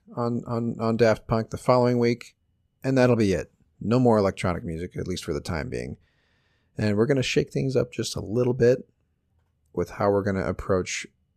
on, on on Daft Punk the following week, and that'll be it. No more electronic music, at least for the time being. And we're gonna shake things up just a little bit with how we're gonna approach